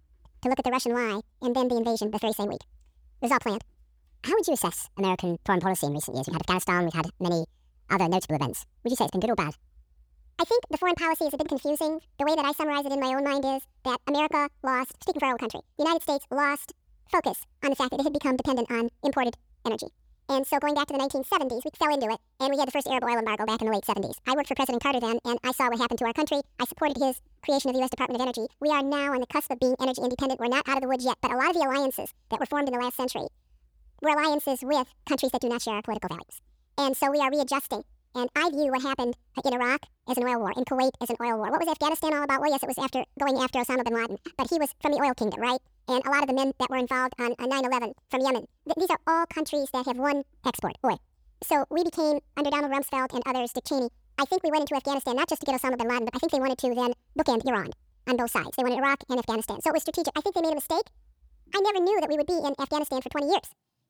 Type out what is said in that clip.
to look at the Russian lie and then the invasion the very same week. It was all planned. How would you assess American foreign policy in recent years? We've had Afghanistan, we've had many other notable events. Would you say it's been good or bad? I think the foreign policy is a bit confusing. The way that I summarize it in my own mind is that America lost, speaking for our own country, the United States lost focus on the fact that it had become dependent on imported energy. And so, going back to the 1970s, we fell into it and we had the first Arab oil embargo back in the late 70s. I worked for President Carter then and I saw what happened to our country. I supported his creation of the US Department of Energy. We are now on the cusp of being energy independent. We're not out of the woods yet, but a lot of the alliances that were formed in the last century were alliances with countries that do not share our political values. And so, we are readjusting. And I view what happened in Iraq as an oil war, in Kuwait as an oil war. What was Afghanistan all about? Well, yes, it was after going after Osama bin Laden, but he was from the oil kingdom, right? And a lot of the men that were involved on 9 11 from Yemen. Th- these are all countries that have one export oil. So we became, under Donald Rumsfeld and others, Dick Cheney. I think we went into Afghanistan not just to get Osama bin Laden, but I think they wanted to then bookend Iran on both sides. They wanted Iraq and Afghanistan. So it was strategic. I think they made a mistake. I never knew that we would be in Afghanistan for 20 years.